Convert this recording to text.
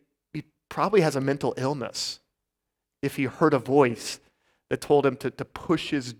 he probably has a mental illness if he heard a voice that told him to, to push his